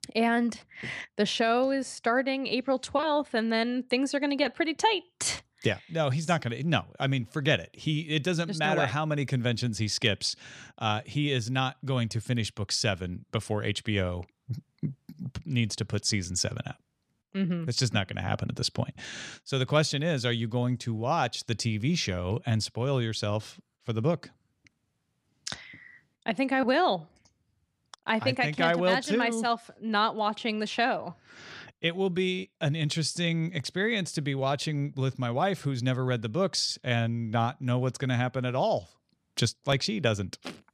And the show is starting April 12th, and then things are going to get pretty tight. Yeah, no, he's not going to. No, I mean, forget it. He it doesn't Just matter no how many conventions he skips. Uh, he is not going to finish book seven before HBO needs to put season seven out. Mm-hmm. It's just not going to happen at this point. So the question is, are you going to watch the TV show and spoil yourself for the book? I think I will. I think I, think I can't I imagine too. myself not watching the show. It will be an interesting experience to be watching with my wife who's never read the books and not know what's going to happen at all, just like she doesn't.